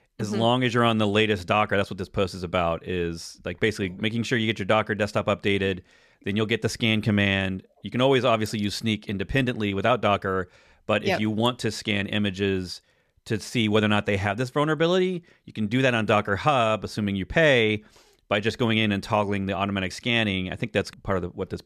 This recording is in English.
as Mm -hmm. long as you're on the latest Docker, that's what this post is about, is like basically making sure you get your Docker desktop updated. Then you'll get the scan command. You can always obviously use sneak independently without Docker, but if you want to scan images to see whether or not they have this vulnerability, you can do that on Docker Hub, assuming you pay, by just going in and toggling the automatic scanning. I think that's part of the, what this